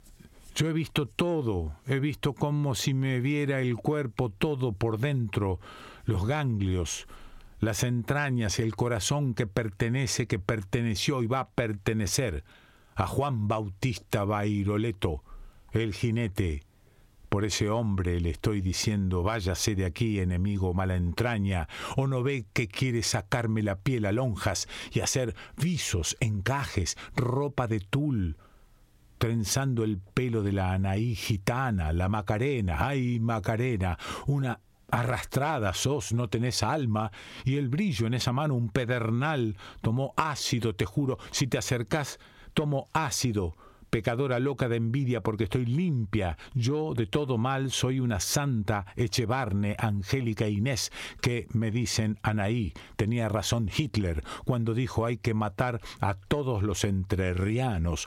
Yo he visto todo, he visto como si me viera el cuerpo todo por dentro, los ganglios. Las entrañas y el corazón que pertenece, que perteneció y va a pertenecer a Juan Bautista Bairoleto, el jinete. Por ese hombre le estoy diciendo, váyase de aquí, enemigo, mala entraña, o no ve que quiere sacarme la piel a lonjas y hacer visos, encajes, ropa de tul, trenzando el pelo de la Anaí gitana, la Macarena, ay Macarena, una arrastrada sos, no tenés alma y el brillo en esa mano un pedernal tomó ácido, te juro, si te acercás, tomo ácido, pecadora loca de envidia, porque estoy limpia, yo de todo mal soy una santa echevarne, angélica, e inés, que me dicen Anaí. Tenía razón Hitler cuando dijo hay que matar a todos los entrerrianos,